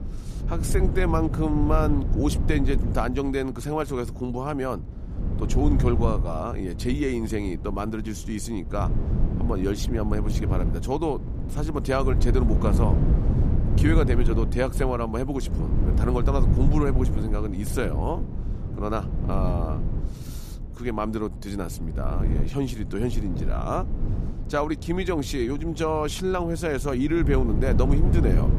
학생 때만큼만 50대 이제 좀더 안정된 그 생활 속에서 공부하면 또 좋은 결과가 예, 제2의 인생이 또 만들어질 수도 있으니까 한번 열심히 한번 해보시기 바랍니다. 저도 사실 뭐 대학을 제대로 못 가서 기회가 되면 저도 대학 생활 을 한번 해보고 싶은 다른 걸 떠나서 공부를 해보고 싶은 생각은 있어요. 그러나 아 그게 마음대로 되지는 않습니다. 예, 현실이 또 현실인지라 자 우리 김희정 씨 요즘 저 신랑 회사에서 일을 배우는데 너무 힘드네요.